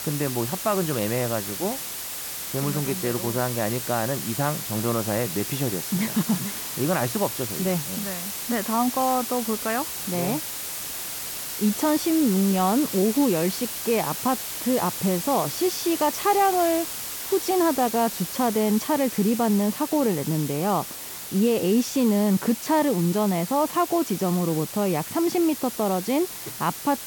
근데 뭐 협박은 좀 애매해가지고, 재물 손괴죄로 고소한 게 아닐까 하는 이상 정 변호사의 뇌피셜이었습니다. 네. 이건 알 수가 없죠 저희. 네. 네, 네 다음 거또 볼까요? 네. 네. 2016년 오후 10시께 아파트 앞에서 c c 가 차량을 후진하다가 주차된 차를 들이받는 사고를 냈는데요. 이에 A 씨는 그 차를 운전해서 사고 지점으로부터 약 30m 떨어진